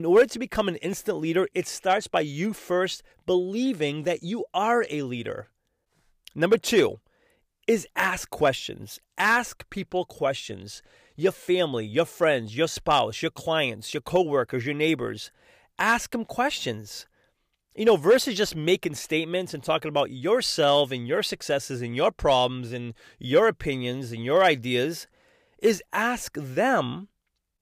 order to become an instant leader, it starts by you first believing that you are a leader. Number two is ask questions. Ask people questions your family, your friends, your spouse, your clients, your coworkers, your neighbors. Ask them questions. You know, versus just making statements and talking about yourself and your successes and your problems and your opinions and your ideas is ask them